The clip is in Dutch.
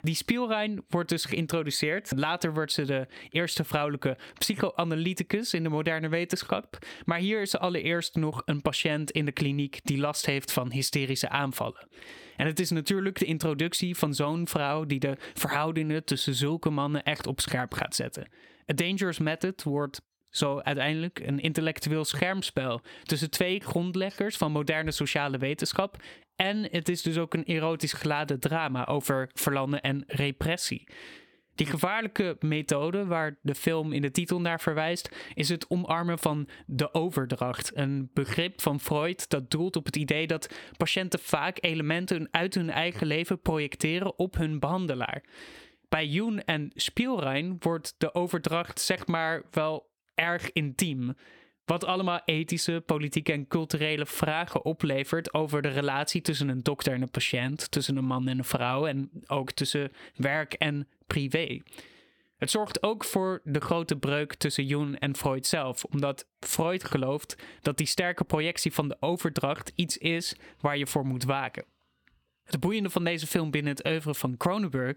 Die speelrein wordt dus geïntroduceerd. Later wordt ze de eerste vrouwelijke psychoanalyticus in de moderne wetenschap. Maar hier is ze allereerst nog een patiënt in de kliniek die last heeft van hysterische aanvallen. En het is natuurlijk de introductie van zo'n vrouw die de verhoudingen tussen zulke mannen echt op scherp gaat zetten. A Dangerous Method wordt. Zo uiteindelijk een intellectueel schermspel tussen twee grondleggers van moderne sociale wetenschap. En het is dus ook een erotisch geladen drama over verlangen en repressie. Die gevaarlijke methode, waar de film in de titel naar verwijst, is het omarmen van de overdracht. Een begrip van Freud dat doelt op het idee dat patiënten vaak elementen uit hun eigen leven projecteren op hun behandelaar. Bij Jun en Spielrein wordt de overdracht, zeg maar, wel. Erg intiem, wat allemaal ethische, politieke en culturele vragen oplevert over de relatie tussen een dokter en een patiënt, tussen een man en een vrouw en ook tussen werk en privé. Het zorgt ook voor de grote breuk tussen Jung en Freud zelf, omdat Freud gelooft dat die sterke projectie van de overdracht iets is waar je voor moet waken. Het boeiende van deze film binnen het oeuvre van